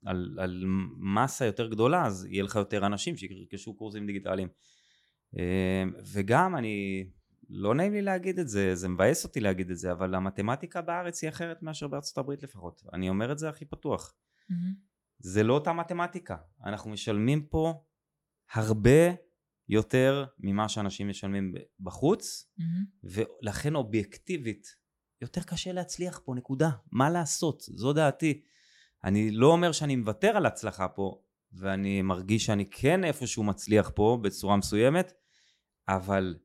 על, על מסה יותר גדולה אז יהיה לך יותר אנשים שירכשו קורסים דיגיטליים וגם אני לא נעים לי להגיד את זה זה מבאס אותי להגיד את זה אבל המתמטיקה בארץ היא אחרת מאשר בארצות הברית לפחות אני אומר את זה הכי פתוח mm-hmm. זה לא אותה מתמטיקה אנחנו משלמים פה הרבה יותר ממה שאנשים משלמים בחוץ mm-hmm. ולכן אובייקטיבית יותר קשה להצליח פה, נקודה. מה לעשות? זו דעתי. אני לא אומר שאני מוותר על הצלחה פה, ואני מרגיש שאני כן איפשהו מצליח פה בצורה מסוימת, אבל